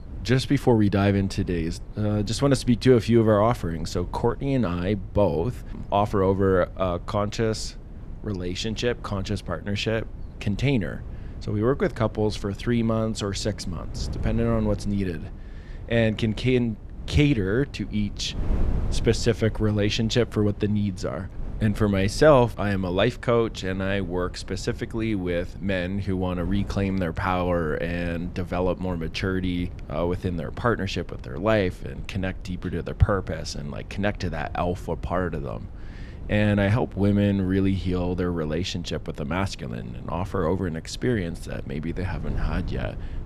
just before we dive into today's, I uh, just want to speak to a few of our offerings. So, Courtney and I both offer over a conscious relationship, conscious partnership container. So, we work with couples for three months or six months, depending on what's needed, and can can. Cater to each specific relationship for what the needs are. And for myself, I am a life coach and I work specifically with men who want to reclaim their power and develop more maturity uh, within their partnership with their life and connect deeper to their purpose and like connect to that alpha part of them. And I help women really heal their relationship with the masculine and offer over an experience that maybe they haven't had yet